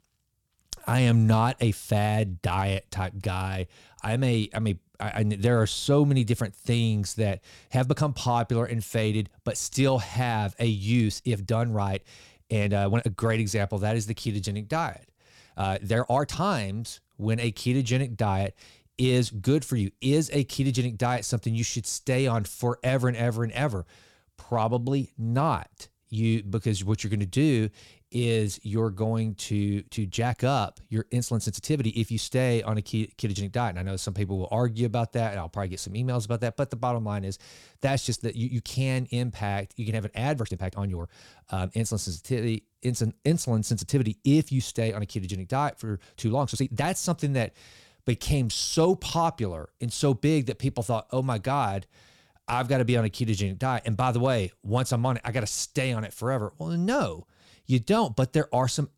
I am not a fad diet type guy. I'm a. I'm a I mean, I, there are so many different things that have become popular and faded, but still have a use if done right and uh, one, a great example of that is the ketogenic diet uh, there are times when a ketogenic diet is good for you is a ketogenic diet something you should stay on forever and ever and ever probably not you because what you're going to do is you're going to to jack up your insulin sensitivity if you stay on a ketogenic diet and i know some people will argue about that and i'll probably get some emails about that but the bottom line is that's just that you, you can impact you can have an adverse impact on your um, insulin sensitivity insulin sensitivity if you stay on a ketogenic diet for too long so see that's something that became so popular and so big that people thought oh my god I've got to be on a ketogenic diet. And by the way, once I'm on it, I got to stay on it forever. Well, no, you don't, but there are some